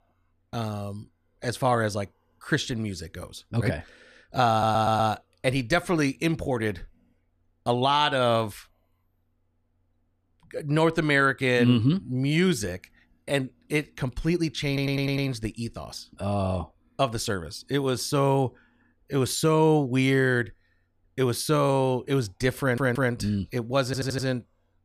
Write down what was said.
um, as far as like Christian music goes. Okay. Right? Uh, and he definitely imported a lot of North American mm-hmm. music. And it completely changed the ethos oh. of the service it was so it was so weird it was so it was different mm. it wasn't